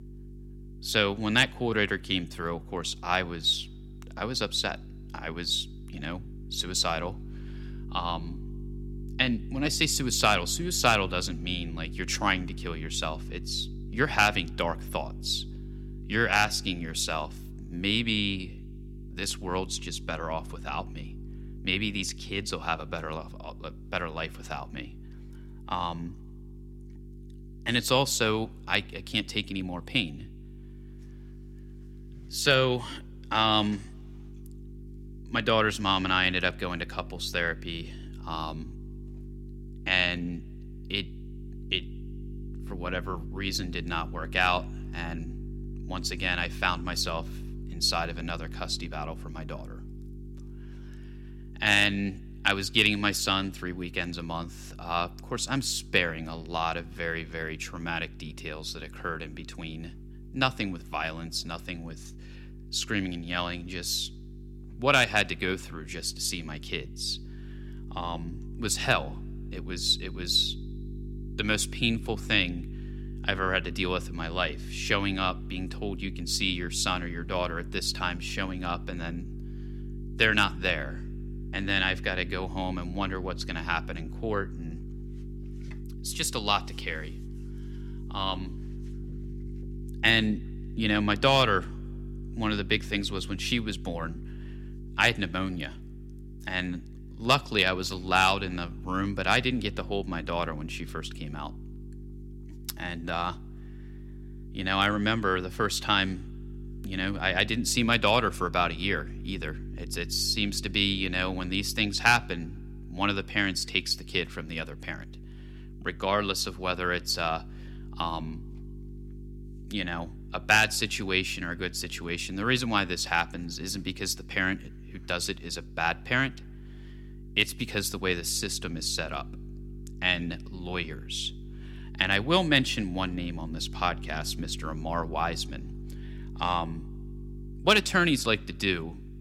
so when that coordinator came through, of course i was I was upset, I was you know suicidal um. And when I say suicidal, suicidal doesn't mean like you're trying to kill yourself. It's you're having dark thoughts. You're asking yourself, maybe this world's just better off without me. Maybe these kids will have a better life, a better life without me. Um, and it's also, I, I can't take any more pain. So um, my daughter's mom and I ended up going to couples therapy. Um, and it, it, for whatever reason, did not work out. And once again, I found myself inside of another custody battle for my daughter. And I was getting my son three weekends a month. Uh, of course, I'm sparing a lot of very, very traumatic details that occurred in between. Nothing with violence, nothing with screaming and yelling, just what I had to go through just to see my kids um, was hell. It was It was the most painful thing I've ever had to deal with in my life, showing up, being told you can see your son or your daughter at this time, showing up, and then they're not there, and then I've got to go home and wonder what's going to happen in court and it's just a lot to carry um, And you know, my daughter, one of the big things was when she was born, I had pneumonia and Luckily, I was allowed in the room, but I didn't get to hold my daughter when she first came out. And, uh, you know, I remember the first time, you know, I, I didn't see my daughter for about a year either. It's, it seems to be, you know, when these things happen, one of the parents takes the kid from the other parent, regardless of whether it's, a, um, you know, a bad situation or a good situation. The reason why this happens isn't because the parent who does it is a bad parent. It's because the way the system is set up and lawyers. And I will mention one name on this podcast, Mr. Amar Wiseman. Um, what attorneys like to do